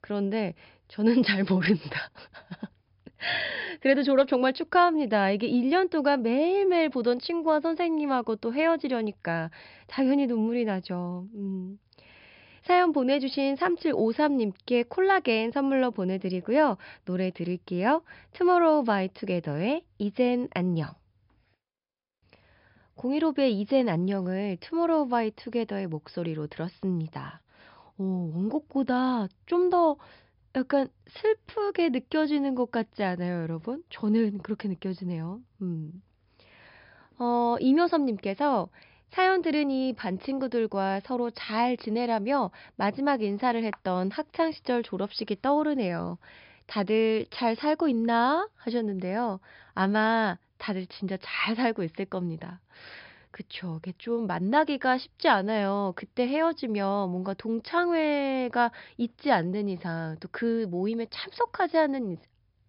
그런데 저는 잘 모른다. 그래도 졸업 정말 축하합니다. 이게 1년 동안 매일매일 보던 친구와 선생님하고 또 헤어지려니까 당연히 눈물이 나죠. 음. 사연 보내 주신 3753 님께 콜라겐 선물로 보내 드리고요. 노래 들을게요. 투모로우바이투게더의 이젠 안녕. 공이롭의 이젠 안녕을 투모로우바이투게더의 목소리로 들었습니다. 오, 원곡보다 좀더 약간 슬프게 느껴지는 것 같지 않아요, 여러분? 저는 그렇게 느껴지네요. 음. 어, 이묘섭 님께서 사연 들으니 반 친구들과 서로 잘 지내라며 마지막 인사를 했던 학창시절 졸업식이 떠오르네요. 다들 잘 살고 있나? 하셨는데요. 아마 다들 진짜 잘 살고 있을 겁니다. 그쵸. 그게 좀 만나기가 쉽지 않아요. 그때 헤어지면 뭔가 동창회가 있지 않는 이상, 또그 모임에 참석하지 않는,